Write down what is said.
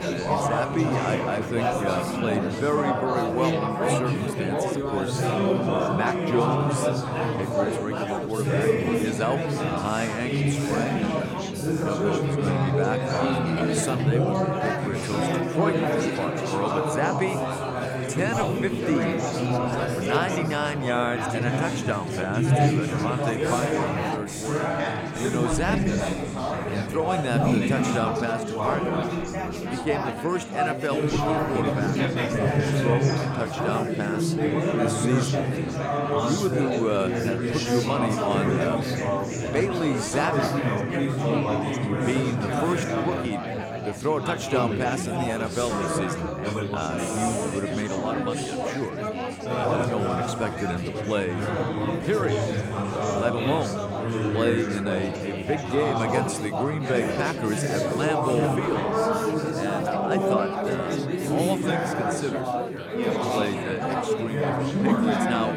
And Zappi, I, I think, uh, played very, very well under the circumstances. Of course, uh, Mac Jones, Patriots' regular quarterback, is out with a high ankle sprain, and. We don't know if he's going to be back on uh, Sunday when the Patriots host Detroit in Foxborough. But Zappi, 10 of 15 for 99 yards and a touchdown pass to uh, Devante Parker in the third quarter. And, you know, Zappi, in throwing that uh, touchdown pass to Parker, he became the first NFL rookie quarterback to throw a touchdown pass this season. If you were to uh, have put your money on uh, Bailey Zappi, being the first rookie to throw a touchdown pass in the NFL this season, uh, you would have made a lot of money, I'm sure, uh, as no one expected him to play. Period. Let alone play in a, a big game against the Green Bay Packers at Lambeau Field. And I thought, uh, all things considered, he played uh, extremely well. Patriots now